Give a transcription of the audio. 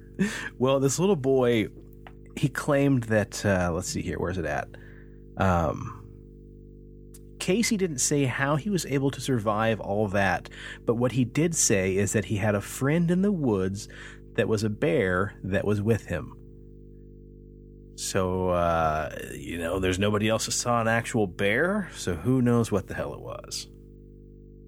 well this little boy he claimed that uh, let's see here where's it at um, Casey didn't say how he was able to survive all that but what he did say is that he had a friend in the woods that was a bear that was with him so uh, you know there's nobody else that saw an actual bear so who knows what the hell it was